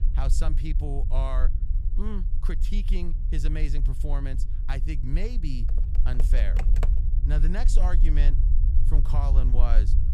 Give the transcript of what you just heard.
how some people are, mm, critiquing his amazing performance, I think, maybe unfairly. Now the next argument from Colin was,